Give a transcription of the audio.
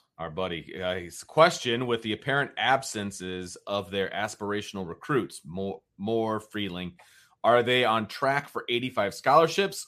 our buddy, his uh, question with the apparent absences of their aspirational recruits, more, more freeling. Are they on track for 85 scholarships